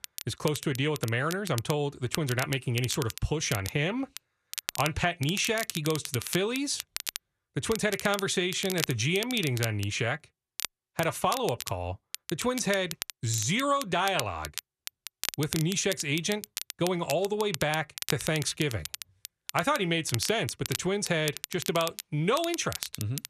is close to a deal with the Mariners. I'm told the Twins are not making any sort of push on him. On Pat Nishak, he goes to the Phillies. The Twins had a conversation at the GM meetings on Nishak, had a follow-up call. The Twins had zero dialogue with Nishak's agent going all the way back to Thanksgiving. I thought he made some sense, but the Twins had just about no interest. Mm-hmm.